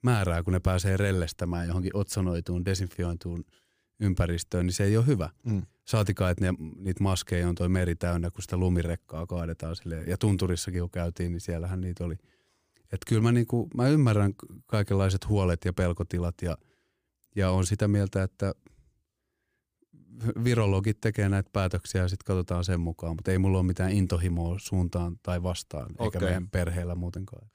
määrää, kun ne pääsee rellestämään johonkin otsonoituun, desinfioituun ympäristöön, niin se ei ole hyvä. Mm. että ne, niitä maskeja on toi meri täynnä, kun sitä lumirekkaa kaadetaan sille Ja tunturissakin kun käytiin, niin siellähän niitä oli. Että kyllä mä, niinku, mä, ymmärrän kaikenlaiset huolet ja pelkotilat ja, ja on sitä mieltä, että virologit tekee näitä päätöksiä ja sitten katsotaan sen mukaan, mutta ei mulla ole mitään intohimoa suuntaan tai vastaan, okay. eikä meidän perheellä muutenkaan.